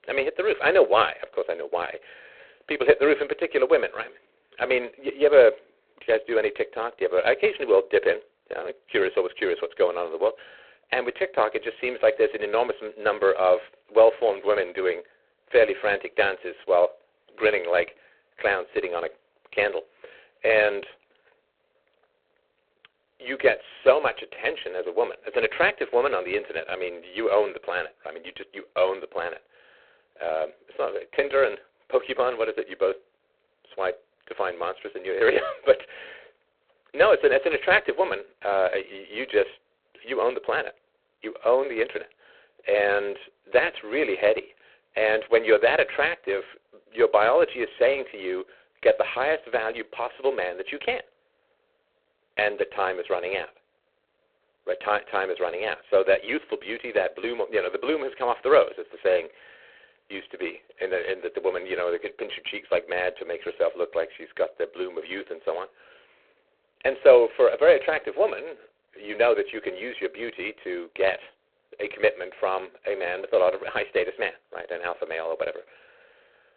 I mean, hit the roof. I know why. Of course, I know why. People hit the roof, in particular, women, right? I mean, you, you ever, do you guys do any TikTok? Do you ever, I occasionally will dip in. I'm curious, always curious what's going on in the world. And with TikTok, it just seems like there's an enormous number of well-formed women doing fairly frantic dances while grinning like clowns sitting on a, Candle, and you get so much attention as a woman, as an attractive woman on the internet. I mean, you own the planet. I mean, you just you own the planet. Um, it's not like, Tinder and Pokemon. What is it? You both swipe to find monsters in your area, but no. It's an it's an attractive woman. Uh, you, you just you own the planet. You own the internet, and that's really heady. And when you're that attractive, your biology is saying to you get the highest value possible man that you can. and that time is running out. Right, time is running out. So that youthful beauty, that bloom, you know, the bloom has come off the rose, As the saying used to be in that the woman you know, they could pinch her cheeks like mad to make herself look like she's got the bloom of youth and so on. And so for a very attractive woman, you know that you can use your beauty to get a commitment from a man with a lot of high status man, right an alpha male or whatever.